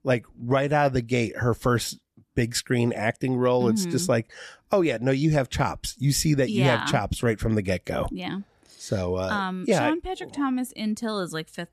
like right out of the gate her first big screen acting role mm-hmm. it's just like oh yeah no you have chops you see that you yeah. have chops right from the get-go yeah so uh, um yeah sean patrick I- thomas intel is like